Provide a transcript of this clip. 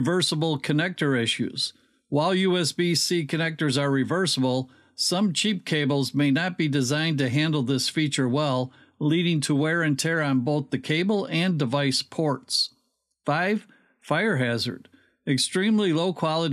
connector issues. while usb-c connectors are reversible, some cheap cables may not be designed to handle this feature well, leading to wear and tear on both the cable and device ports. five, fire hazard. extremely